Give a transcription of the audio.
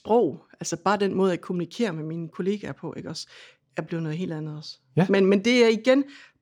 altså bare den måde, jeg kommunikerer med mine kollegaer på, ikke også, er blevet noget helt andet også. Ja. Men, men det er igen